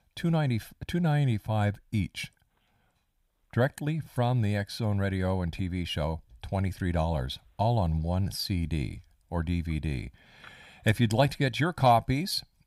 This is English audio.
2 $2.90, dollars each. Directly from the X Zone Radio and TV show, $23. All on one CD or DVD. If you'd like to get your copies